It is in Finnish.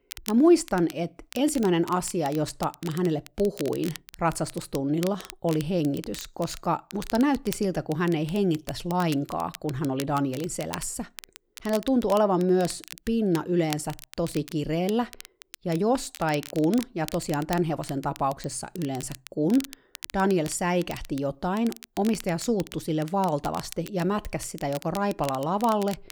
Mä muistan, että ensimmäinen asia, josta mä hänelle puhuin ratsastustunnilla oli hengitys, koska musta näytti siltä, kun hän ei hengittäisi lainkaan, kun hän oli Danielin selässä. Hänellä tuntui olevan myös pinna yleensä tosi kireellä, ja jos tai kun, ja tosiaan tämän hevosen tapauksessa yleensä kun, Daniel säikähti jotain, omistaja suuttu sille valtavasti ja mätkäsi sitä joko raipala lavalle